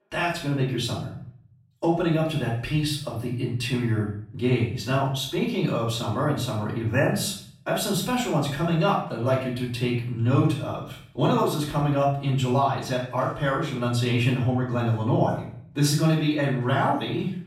that's going to make your summer opening up to that piece of the interior gaze now speaking of summer and summer events i have some special ones coming up that i'd like you to take note of one of those is coming up in july it's at our parish of annunciation in homer glen illinois this is going to be a rally